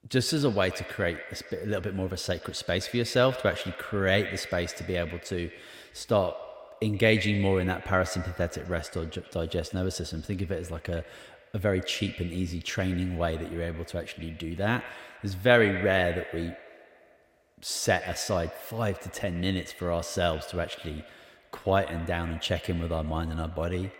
just as a way to create a, a little bit more of a sacred space for yourself to actually create the space to be able to start engaging more in that parasympathetic rest or digest nervous system. Think of it as like a, a very cheap and easy training way that you're able to actually do that. It's very rare that we set aside five to 10 minutes for ourselves to actually, quiet and down and check in with our mind and our body